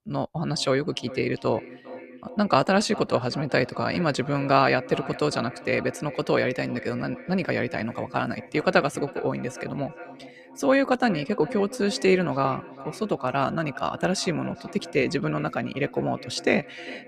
のお話をよく聞いているとなんか新しいことを始めたいとか今自分がやってることじゃなくて別のことをやりたいんだけど何かやりたいのかわからないっていう方がすごく多いんですけどもそういう方に結構共通しているのがこう外から何か新しいものを取ってきて自分の中に入れ込もうとして